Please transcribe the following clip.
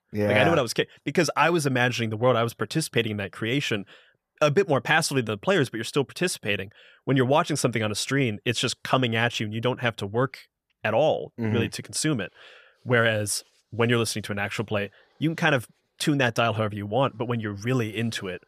Yeah. Like, I knew what I was, because I was imagining the world. I was participating in that creation a bit more passively than the players, but you're still participating. When you're watching something on a stream, it's just coming at you and you don't have to work at all, mm-hmm. really, to consume it. Whereas, when you're listening to an actual play, you can kind of, Tune that dial however you want, but when you're really into it,